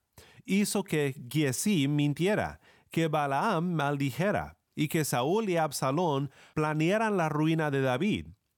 hizo que Giesí mintiera, que Balaam maldijera y que Saúl y Absalón planearan la ruina de David.